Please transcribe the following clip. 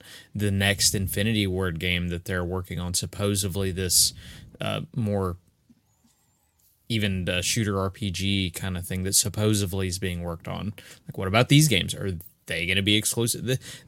the next Infinity Ward game that they're working on? Supposedly, this uh, more. Even the shooter RPG kind of thing that supposedly is being worked on. Like, what about these games? Are they gonna be exclusive?